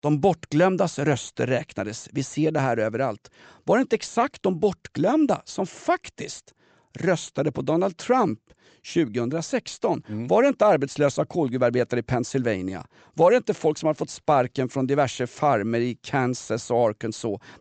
De bortglömdas röster räknades. Vi ser det här överallt. Var det inte exakt de bortglömda som faktiskt röstade på Donald Trump 2016? Mm. Var det inte arbetslösa kolgruvarbetare i Pennsylvania? Var det inte folk som har fått sparken från diverse farmer i Kansas och Arkansas